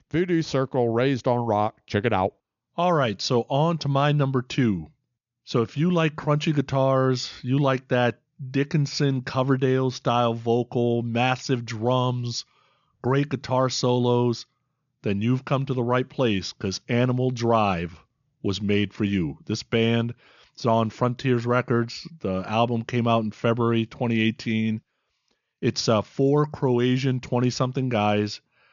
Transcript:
Voodoo Circle, raised on rock, check it out. All right, so on to my number two. So, if you like crunchy guitars, you like that Dickinson Coverdale style vocal, massive drums, great guitar solos, then you've come to the right place because Animal Drive was made for you. This band is on Frontiers Records. The album came out in February 2018. It's uh, four Croatian 20 something guys.